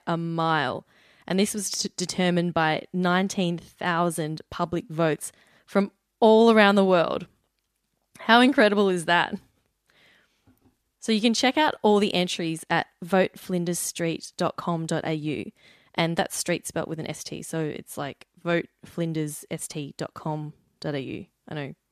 a mile. And this was determined by 19,000 public votes from all around the world. How incredible is that? So you can check out all the entries at voteflindersstreet.com.au. And that's street spelt with an ST. So it's like voteflindersst.com.au. I know